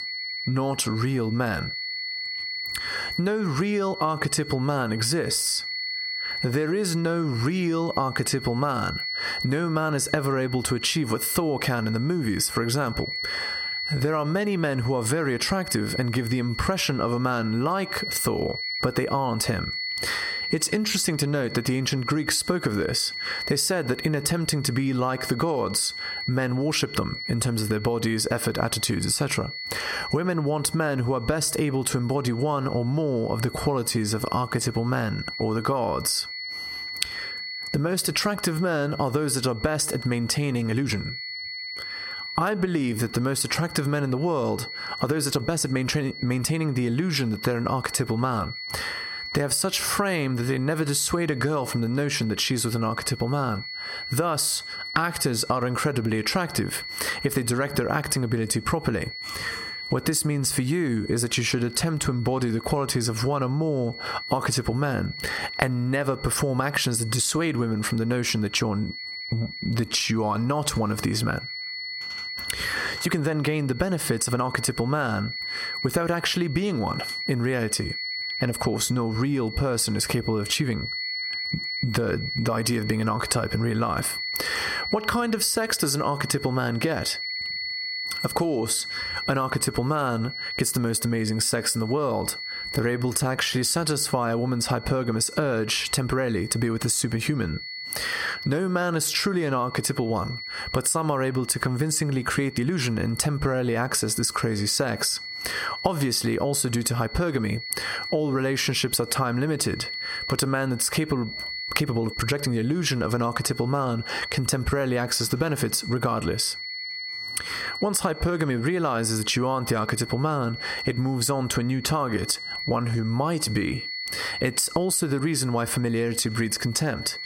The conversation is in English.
not real men. No real archetypal man exists. There is no real archetypal man. No man is ever able to achieve what Thor can in the movies, for example. There are many men who are very attractive and give the impression of a man like Thor, but they aren't him. It's interesting to note that the ancient Greeks spoke of this. They said that in attempting to be like the gods, men worship them in terms of their bodies, effort, attitudes, etc. Women want men who are best able to embody one or more of the qualities of archetypal men or the gods. The most attractive men are those that are best at maintaining illusion. I believe that the most attractive men in the world are those that are best at maintain- maintaining the illusion that they're an archetypal man. They have such frame that they never dissuade a girl from the notion that she's with an archetypal man. Thus, actors are incredibly attractive if they direct their acting ability properly. What this means for you is that you should attempt to embody the qualities of one or more archetypal men and never perform actions that dissuade women from the notion that, you're, that you are not one of these men. You can then gain the benefits of an archetypal man without actually being one in reality. And of course, no real person is capable of achieving the, the idea of being an archetype in real life. What kind of sex does an archetypal man get? Of course, an archetypal man gets the most amazing sex in the world. They're able to actually satisfy a woman's hypergamous urge temporarily to be with a superhuman. No man is truly an archetypal one, but some are able to convincingly create the illusion and temporarily access this crazy sex. Obviously, also due to hypergamy, all relationships are time limited, but a man that's capable of projecting the illusion of an archetypal man can temporarily access the benefits regardless. Once hypergamy realizes that you aren't the archetypal man, it moves on to a new target, one who might be. It's also the reason why familiarity breeds contempt.